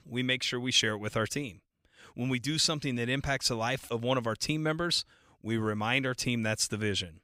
we make sure we share it with our team. When we do something that impacts the life of one of our team members, we remind our team that's the vision.